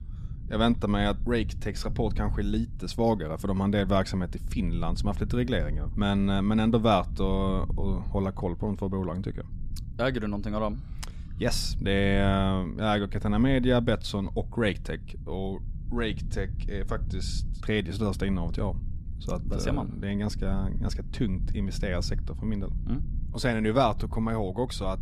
Jag väntar mig att RakeTechs rapport kanske är lite svagare för de har en del verksamhet i Finland som har haft lite regleringar. Men, men ändå värt att, att hålla koll på de två bolagen tycker jag. Äger du någonting av dem? Yes, det äger är Catena Media, Betsson och Rake Tech. Och Rake Tech är faktiskt tredje största innehavet i år. Så att det, ser man. det är en ganska, ganska tunt investerad sektor för min del. Mm. Och sen är det ju värt att komma ihåg också